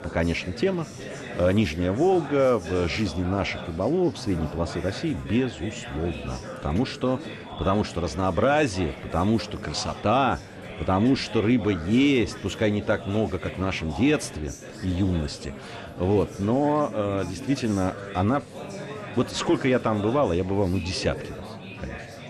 конечно, тема. Нижняя Волга в жизни наших рыболов, в средней полосы России, безусловно. Потому что, потому что разнообразие, потому что красота, потому что рыба есть, пускай не так много, как в нашем детстве и юности. Вот. Но действительно, она... Вот сколько я там бывала, я бывал, ну, десятки раз,